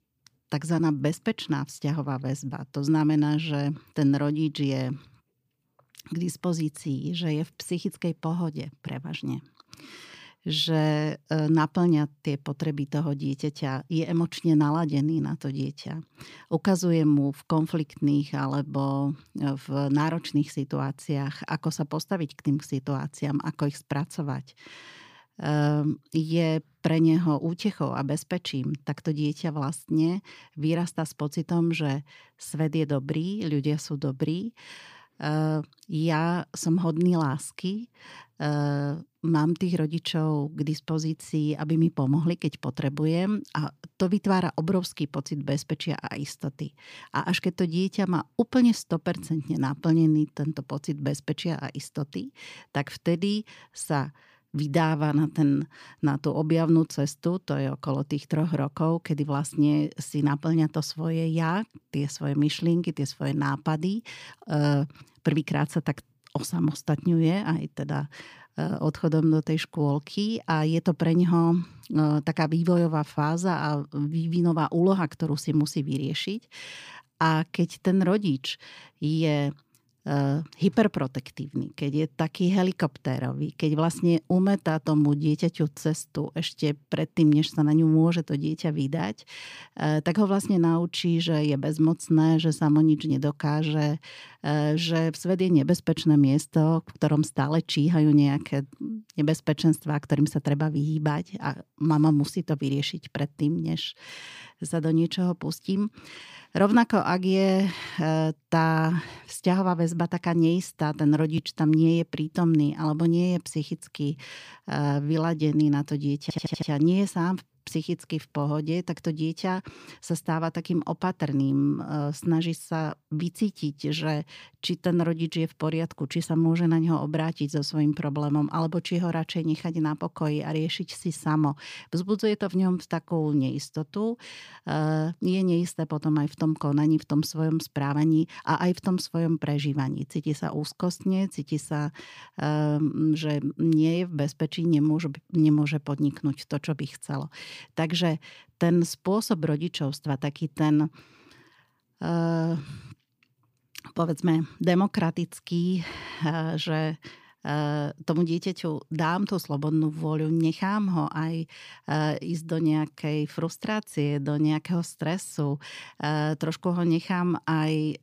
takzvaná bezpečná vzťahová väzba, to znamená, že ten rodič je k dispozícii, že je v psychickej pohode prevažne že naplňa tie potreby toho dieťa, je emočne naladený na to dieťa. Ukazuje mu v konfliktných alebo v náročných situáciách, ako sa postaviť k tým situáciám, ako ich spracovať. Je pre neho útechou a bezpečím. Takto dieťa vlastne vyrasta s pocitom, že svet je dobrý, ľudia sú dobrí. Ja som hodný lásky, mám tých rodičov k dispozícii, aby mi pomohli, keď potrebujem, a to vytvára obrovský pocit bezpečia a istoty. A až keď to dieťa má úplne 100% naplnený tento pocit bezpečia a istoty, tak vtedy sa vydáva na, ten, na tú objavnú cestu, to je okolo tých troch rokov, kedy vlastne si naplňa to svoje ja, tie svoje myšlienky, tie svoje nápady. Prvýkrát sa tak osamostatňuje aj teda odchodom do tej škôlky a je to pre neho taká vývojová fáza a vývinová úloha, ktorú si musí vyriešiť. A keď ten rodič je hyperprotektívny, keď je taký helikoptérový, keď vlastne umetá tomu dieťaťu cestu ešte predtým, než sa na ňu môže to dieťa vydať, tak ho vlastne naučí, že je bezmocné, že sa mu nič nedokáže, že v svet je nebezpečné miesto, v ktorom stále číhajú nejaké nebezpečenstva, ktorým sa treba vyhýbať a mama musí to vyriešiť predtým, než, sa do niečoho pustím. Rovnako, ak je tá vzťahová väzba taká neistá, ten rodič tam nie je prítomný alebo nie je psychicky vyladený na to dieťa, nie je sám v psychicky v pohode, tak to dieťa sa stáva takým opatrným. Snaží sa vycítiť, že či ten rodič je v poriadku, či sa môže na neho obrátiť so svojím problémom, alebo či ho radšej nechať na pokoji a riešiť si samo. Vzbudzuje to v ňom takú neistotu. Je neisté potom aj v tom konaní, v tom svojom správaní a aj v tom svojom prežívaní. Cíti sa úzkostne, cíti sa, že nie je v bezpečí, nemôže podniknúť to, čo by chcelo. Takže ten spôsob rodičovstva, taký ten uh, povedzme demokratický, že tomu dieťaťu dám tú slobodnú vôľu, nechám ho aj ísť do nejakej frustrácie, do nejakého stresu, trošku ho nechám aj